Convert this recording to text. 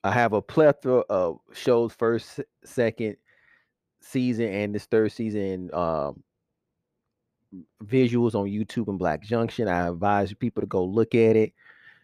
I have a plethora of shows, first, second season, and this third season, um, visuals on YouTube and Black Junction. I advise people to go look at it